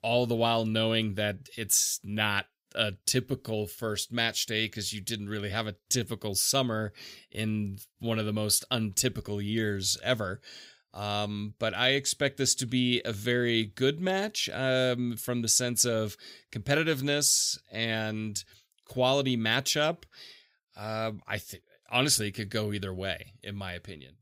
all the while knowing that it's not a typical first match day because you didn't really have a typical summer in one of the most untypical years ever. Um, but I expect this to be a very good match, um, from the sense of competitiveness and quality matchup. Um, uh, I think. Honestly, it could go either way, in my opinion.